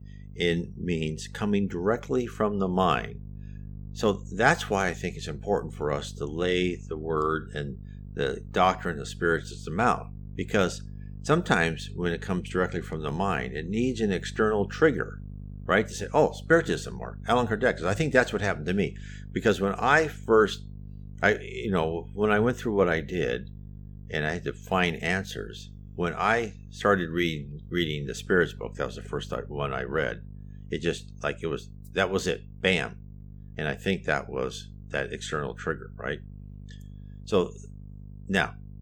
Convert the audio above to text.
in means coming directly from the mind. So that's why I think it's important for us to lay the word and the doctrine of spirits the out, because Sometimes when it comes directly from the mind it needs an external trigger right to say oh spiritism or alan Kardec. Because i think that's what happened to me because when i first i you know when i went through what i did and i had to find answers when i started reading reading the spirits book that was the first one i read it just like it was that was it bam and i think that was that external trigger right so now